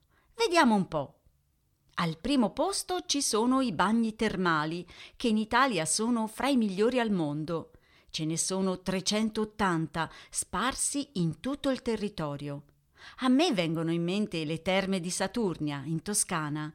Vediamo un po'. Al primo posto ci sono i bagni termali, che in Italia sono fra i migliori al mondo. Ce ne sono 380, sparsi in tutto il territorio. A me vengono in mente le terme di Saturnia, in Toscana.